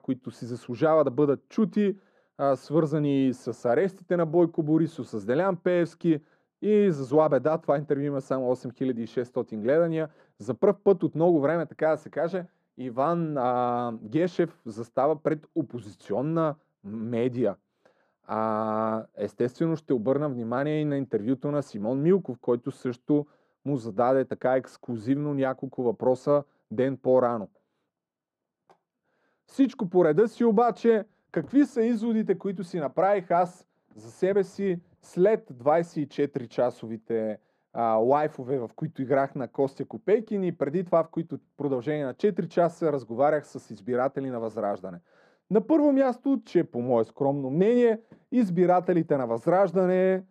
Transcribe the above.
които си заслужава да бъдат чути, а, свързани с арестите на Бойко Борисов, с Делян Пеевски, и за зла беда, това интервю има само 8600 гледания. За първ път от много време, така да се каже, Иван а, Гешев застава пред опозиционна медия. А, естествено ще обърна внимание и на интервюто на Симон Милков, който също му зададе така ексклюзивно няколко въпроса ден по-рано. Всичко по реда си обаче. Какви са изводите, които си направих аз за себе си след 24-часовите а, лайфове, в които играх на Костя Копекин и преди това, в които продължение на 4 часа разговарях с избиратели на Възраждане. На първо място, че по мое скромно мнение, избирателите на Възраждане